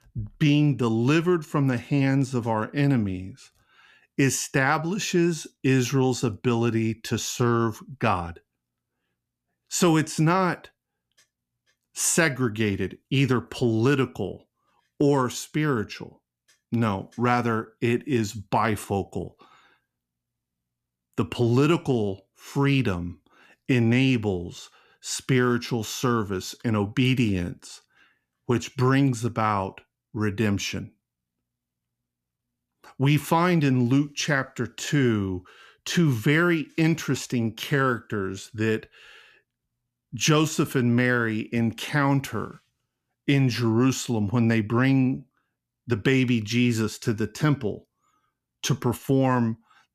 being delivered from the hands of our enemies establishes israel's ability to serve god so it's not segregated either political or spiritual. No, rather, it is bifocal. The political freedom enables spiritual service and obedience, which brings about redemption. We find in Luke chapter two two very interesting characters that Joseph and Mary encounter. In Jerusalem, when they bring the baby Jesus to the temple to perform